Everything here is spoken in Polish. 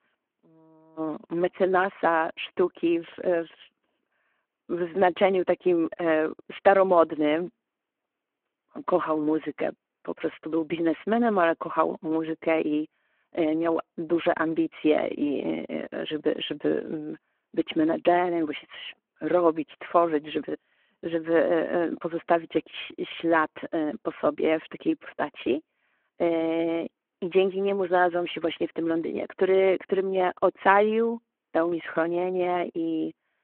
Mecenasa sztuki w, w znaczeniu takim staromodnym. Kochał muzykę. Po prostu był biznesmenem, ale kochał muzykę i miał duże ambicje, i żeby, żeby być menadżerem, żeby się coś robić, tworzyć, żeby, żeby pozostawić jakiś ślad po sobie w takiej postaci. I dzięki niemu znalazłam się właśnie w tym Londynie, który, który mnie ocalił, dał mi schronienie i